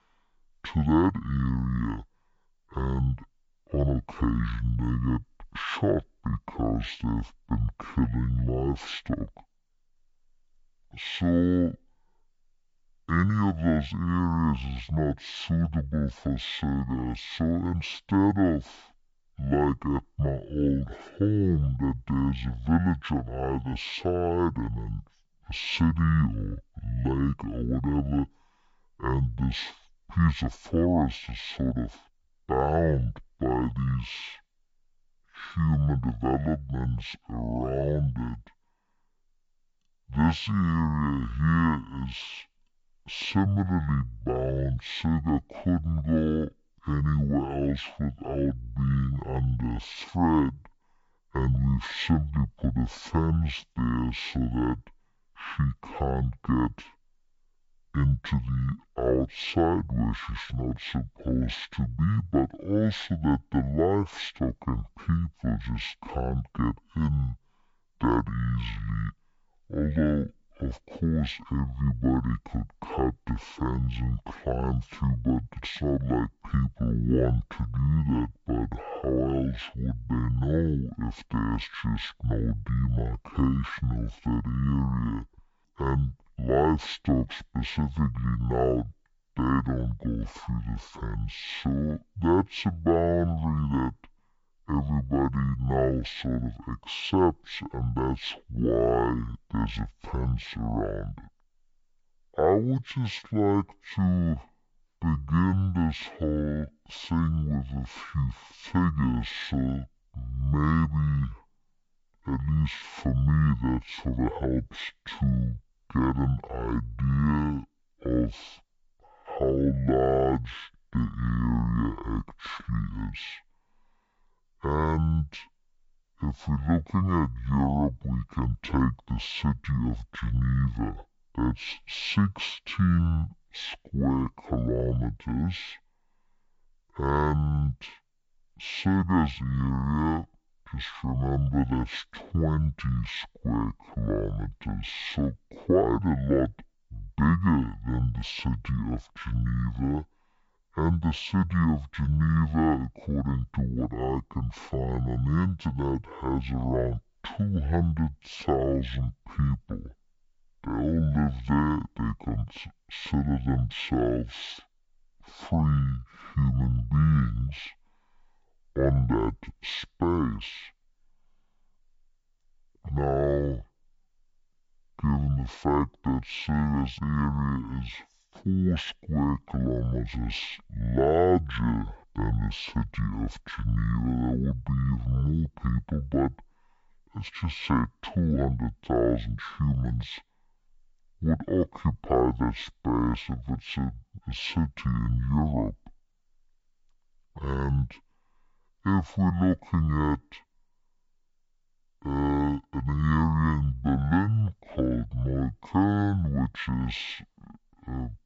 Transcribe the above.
to that area. And on occasion, they get shot because they've been killing livestock. So, any of those areas is not suitable for surgery. So, instead of like at my old home, that there's a village on either side and in a city or lake or whatever, and this piece of forest is sort of bound by these human developments around it. This area here is similarly bound. Suga couldn't go anywhere else without being under threat, and we've simply put a fence there so that she can't get into the outside where she's not supposed to be, but also that the livestock and people just can't get in that easily. Although, of course, everybody could cut the fence and climb through, but it's not like people want to do that. But how else would they know if there's just no demarcation of that area? And livestock specifically now, they don't go through the fence. So that's a boundary that everybody now sort of accepts. And that's why there's a fence around it. I would just like to begin this whole thing with a few figures. So maybe, at least for me, that sort of helps to get an idea of how large the area actually is. And if we're looking at Europe we can take the city of Geneva that's 16 square kilometers and Sergas area just remember that's 20 square kilometers so quite a lot bigger than the city of Geneva and the city of Geneva according to what I can find on the internet has around 200,000 people they all live there they consider themselves free human beings on that space now Given the fact that Silgas area is four square kilometers larger than the city of Geneva, there would be even more people. But let's just say 200,000 humans would occupy that space if it's a, a city in Europe. And if we're looking at uh, an area in Berlin called Neukölln, which is a